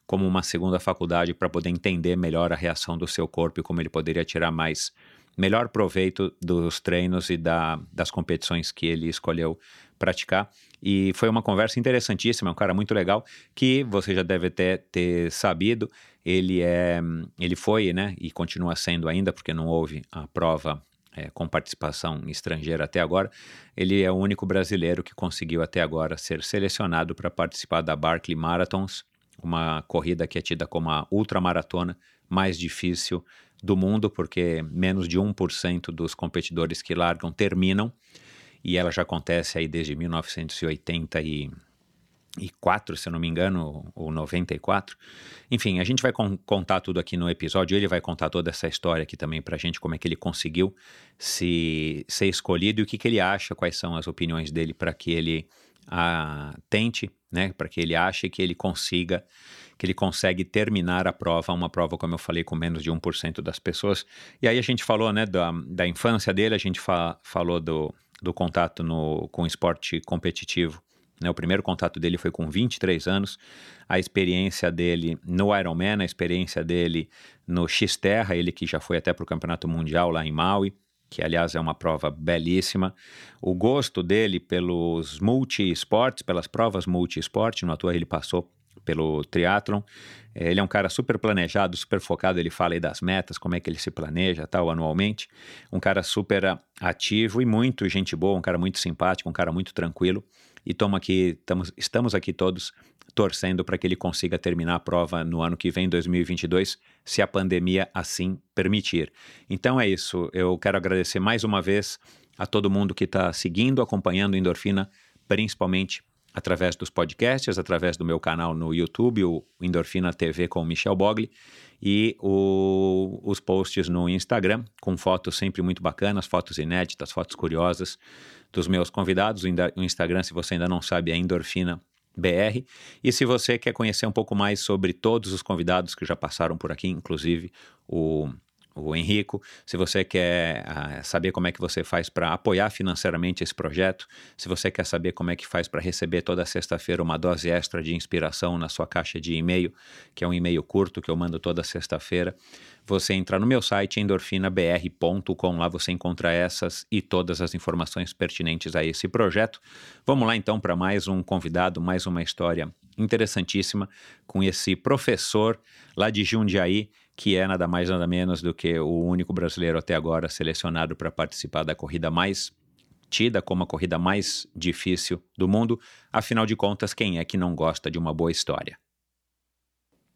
como uma segunda faculdade para poder entender melhor a reação do seu corpo e como ele poderia tirar mais melhor proveito dos treinos e da, das competições que ele escolheu praticar e foi uma conversa interessantíssima, um cara muito legal que você já deve ter ter sabido ele é ele foi, né? E continua sendo ainda porque não houve a prova com participação estrangeira até agora, ele é o único brasileiro que conseguiu até agora ser selecionado para participar da Barclay Marathons, uma corrida que é tida como a ultramaratona mais difícil do mundo, porque menos de 1% dos competidores que largam terminam, e ela já acontece aí desde 1980 e. E quatro, Se eu não me engano, o 94. Enfim, a gente vai con- contar tudo aqui no episódio. Ele vai contar toda essa história aqui também para a gente: como é que ele conseguiu se ser escolhido e o que, que ele acha, quais são as opiniões dele para que ele a tente, né? para que ele ache que ele consiga, que ele consegue terminar a prova, uma prova, como eu falei, com menos de 1% das pessoas. E aí a gente falou né, da, da infância dele, a gente fa- falou do, do contato no, com o esporte competitivo o primeiro contato dele foi com 23 anos, a experiência dele no Ironman, a experiência dele no Xterra, ele que já foi até para o Campeonato Mundial lá em Maui, que aliás é uma prova belíssima, o gosto dele pelos multi-esportes, pelas provas multi no ator ele passou pelo Triathlon. ele é um cara super planejado, super focado, ele fala aí das metas, como é que ele se planeja tal, anualmente, um cara super ativo e muito gente boa, um cara muito simpático, um cara muito tranquilo, e aqui, tamo, estamos aqui todos torcendo para que ele consiga terminar a prova no ano que vem, 2022, se a pandemia assim permitir. Então é isso. Eu quero agradecer mais uma vez a todo mundo que está seguindo, acompanhando Endorfina, principalmente através dos podcasts, através do meu canal no YouTube, o Endorfina TV com Michel Bogle, o Michel Bogli, e os posts no Instagram, com fotos sempre muito bacanas, fotos inéditas, fotos curiosas dos meus convidados no Instagram se você ainda não sabe é endorfina br e se você quer conhecer um pouco mais sobre todos os convidados que já passaram por aqui inclusive o o Henrico se você quer uh, saber como é que você faz para apoiar financeiramente esse projeto se você quer saber como é que faz para receber toda sexta-feira uma dose extra de inspiração na sua caixa de e-mail que é um e-mail curto que eu mando toda sexta-feira você entra no meu site endorfinabr.com, lá você encontra essas e todas as informações pertinentes a esse projeto. Vamos lá então para mais um convidado, mais uma história interessantíssima com esse professor lá de Jundiaí, que é nada mais nada menos do que o único brasileiro até agora selecionado para participar da corrida mais tida, como a corrida mais difícil do mundo, afinal de contas quem é que não gosta de uma boa história?